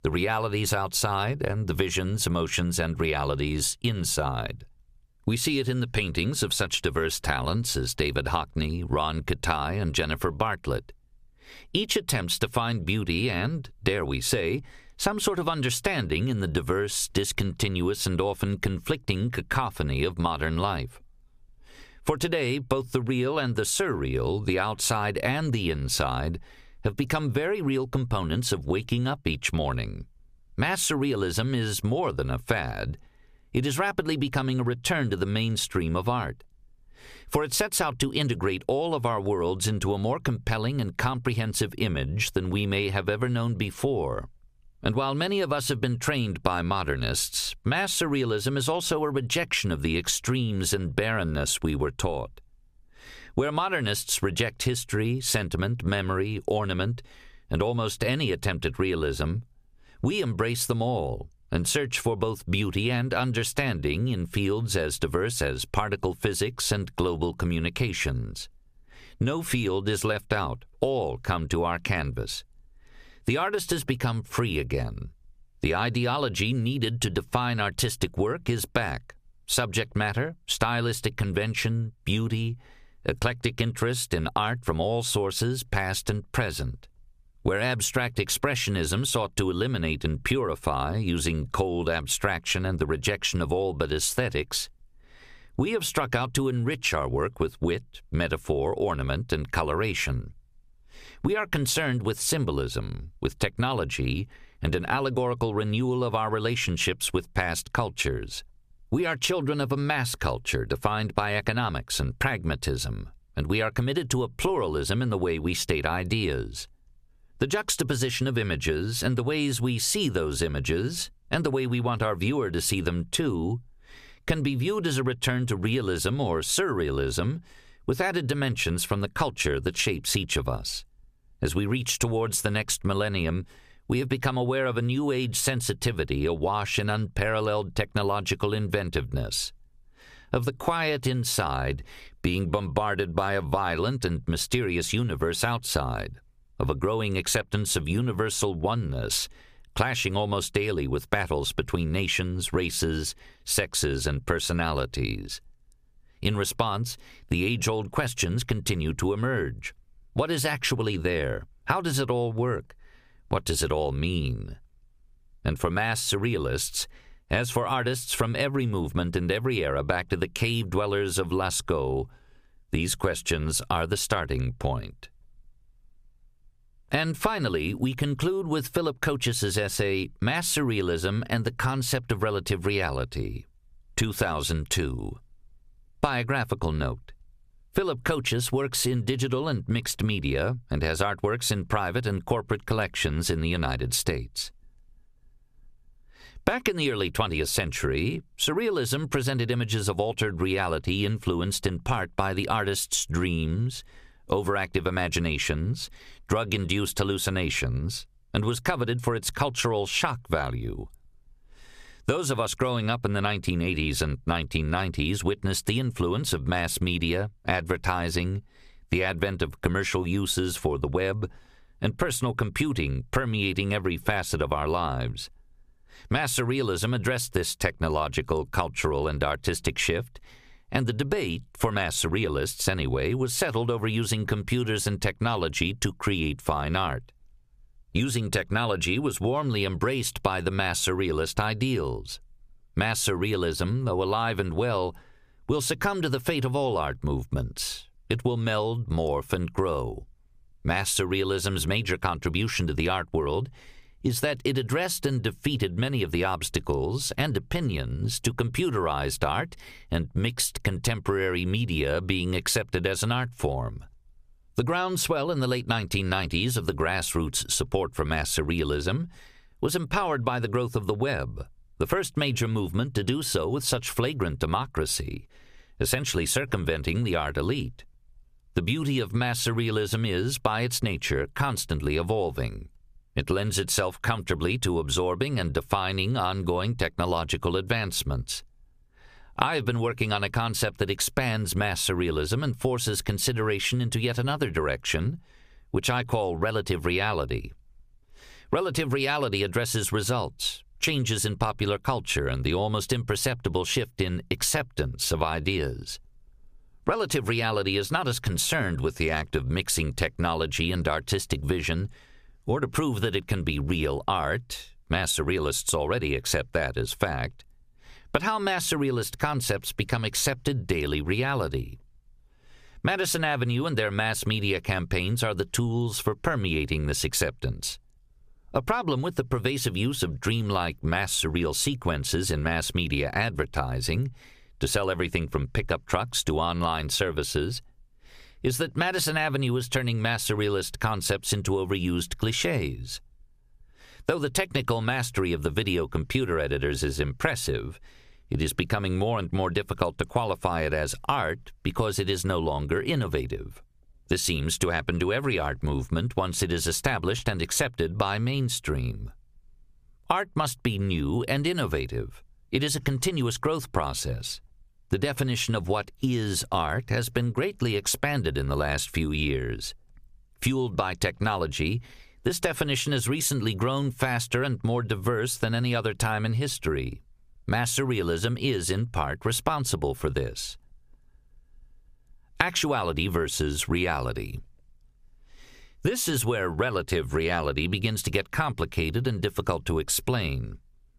the realities outside and the visions, emotions, and realities inside. We see it in the paintings of such diverse talents as David Hockney, Ron Katai, and Jennifer Bartlett. Each attempts to find beauty and, dare we say, some sort of understanding in the diverse, discontinuous, and often conflicting cacophony of modern life. For today, both the real and the surreal, the outside and the inside, have become very real components of waking up each morning. Mass surrealism is more than a fad. It is rapidly becoming a return to the mainstream of art. For it sets out to integrate all of our worlds into a more compelling and comprehensive image than we may have ever known before. And while many of us have been trained by modernists, mass surrealism is also a rejection of the extremes and barrenness we were taught. Where modernists reject history, sentiment, memory, ornament, and almost any attempt at realism, we embrace them all, and search for both beauty and understanding in fields as diverse as particle physics and global communications. No field is left out; all come to our canvas. The artist has become free again. The ideology needed to define artistic work is back subject matter, stylistic convention, beauty, eclectic interest in art from all sources, past and present. Where abstract expressionism sought to eliminate and purify using cold abstraction and the rejection of all but aesthetics, we have struck out to enrich our work with wit, metaphor, ornament, and coloration. We are concerned with symbolism. With technology, and an allegorical renewal of our relationships with past cultures. We are children of a mass culture defined by economics and pragmatism, and we are committed to a pluralism in the way we state ideas. The juxtaposition of images, and the ways we see those images, and the way we want our viewer to see them too, can be viewed as a return to realism or surrealism with added dimensions from the culture that shapes each of us. As we reach towards the next millennium, we have become aware of a New Age sensitivity awash in unparalleled technological inventiveness, of the quiet inside being bombarded by a violent and mysterious universe outside, of a growing acceptance of universal oneness clashing almost daily with battles between nations, races, sexes, and personalities. In response, the age old questions continue to emerge. What is actually there? How does it all work? What does it all mean? And for mass surrealists, as for artists from every movement and every era back to the cave dwellers of Lascaux, these questions are the starting point. And finally, we conclude with Philip Cochis's essay, Mass Surrealism and the Concept of Relative Reality, 2002. Biographical note. Philip Cochis works in digital and mixed media and has artworks in private and corporate collections in the United States. Back in the early 20th century, surrealism presented images of altered reality influenced in part by the artist's dreams, overactive imaginations, drug induced hallucinations, and was coveted for its cultural shock value. Those of us growing up in the 1980s and 1990s witnessed the influence of mass media, advertising, the advent of commercial uses for the web, and personal computing permeating every facet of our lives. Mass surrealism addressed this technological, cultural, and artistic shift, and the debate, for mass surrealists anyway, was settled over using computers and technology to create fine art. Using technology was warmly embraced by the mass surrealist ideals. Mass surrealism, though alive and well, will succumb to the fate of all art movements; it will meld, morph, and grow. Mass surrealism's major contribution to the art world is that it addressed and defeated many of the obstacles and opinions to computerized art and mixed contemporary media being accepted as an art form. The groundswell in the late 1990s of the grassroots support for mass surrealism was empowered by the growth of the web, the first major movement to do so with such flagrant democracy, essentially circumventing the art elite. The beauty of mass surrealism is, by its nature, constantly evolving. It lends itself comfortably to absorbing and defining ongoing technological advancements. I have been working on a concept that expands mass surrealism and forces consideration into yet another direction, which I call relative reality. Relative reality addresses results, changes in popular culture, and the almost imperceptible shift in acceptance of ideas. Relative reality is not as concerned with the act of mixing technology and artistic vision, or to prove that it can be real art — mass surrealists already accept that as fact. But how mass surrealist concepts become accepted daily reality? Madison Avenue and their mass media campaigns are the tools for permeating this acceptance. A problem with the pervasive use of dreamlike mass surreal sequences in mass media advertising, to sell everything from pickup trucks to online services, is that Madison Avenue is turning mass surrealist concepts into overused cliches. Though the technical mastery of the video computer editors is impressive, it is becoming more and more difficult to qualify it as art because it is no longer innovative. This seems to happen to every art movement once it is established and accepted by mainstream. Art must be new and innovative. It is a continuous growth process. The definition of what is art has been greatly expanded in the last few years. Fueled by technology, this definition has recently grown faster and more diverse than any other time in history. Mass surrealism is in part responsible for this. Actuality versus reality. This is where relative reality begins to get complicated and difficult to explain.